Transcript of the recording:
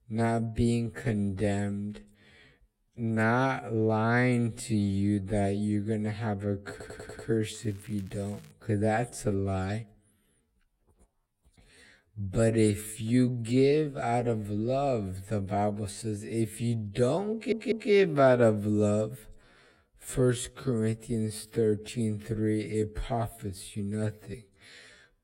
not being condemned, not lying to you that you're gonna have a curse if you don't, because that's a lie. But if you give out of love, the Bible says, if you don't give out of love, 1 Corinthians 13 3, it profits you nothing.